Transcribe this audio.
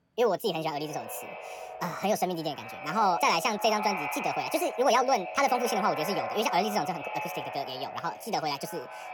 ，因为我自己很喜欢《而立》这首词。呃，很有生命力点的感觉。然后再来像这张专辑《记得回来》，就是如果要论它的丰富性的话，我觉得是有的，因为像《而立》这种这很 acoustic 的歌也有。然后《记得回来》就是